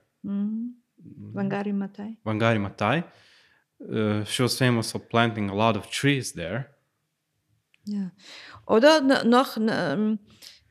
Wangari mm-hmm. Matai. Vangari Matai. Uh, she was famous for planting a lot of trees there. Yeah. Or...